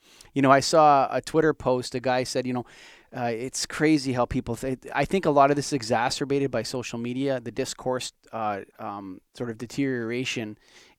You know, I saw a Twitter post, a guy said, you know, uh, it's crazy how people think. I think a lot of this is exacerbated by social media. The discourse uh, um, sort of deterioration